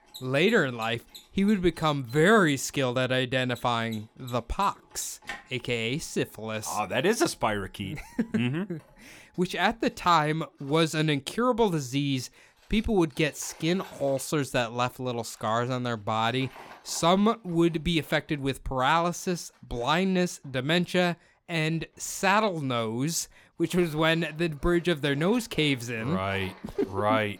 Later in life, he would become very skilled at identifying the pox, aka syphilis. Oh, that is a spirochete, mm-hmm. which at the time was an incurable disease people would get skin ulcers that left little scars on their body some would be affected with paralysis blindness dementia and saddle nose which was when the bridge of their nose caves in right